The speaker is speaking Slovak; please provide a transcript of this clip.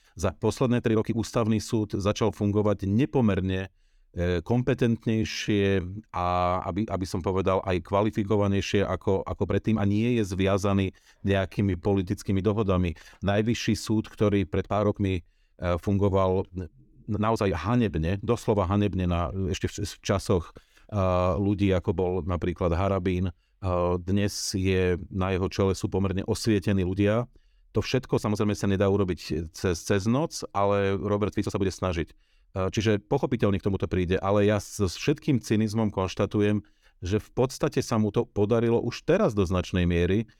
Za posledné tri roky ústavný súd začal fungovať nepomerne kompetentnejšie a aby, aby som povedal, aj kvalifikovanejšie ako, ako predtým a nie je zviazaný nejakými politickými dohodami. Najvyšší súd, ktorý pred pár rokmi fungoval naozaj hanebne, doslova hanebne na, ešte v, v časoch ľudí, ako bol napríklad Harabín, dnes je na jeho čele sú pomerne osvietení ľudia. To všetko samozrejme sa nedá urobiť cez, cez noc, ale Robert Fico sa bude snažiť. Čiže pochopiteľne k tomuto príde, ale ja s všetkým cynizmom konštatujem, že v podstate sa mu to podarilo už teraz do značnej miery.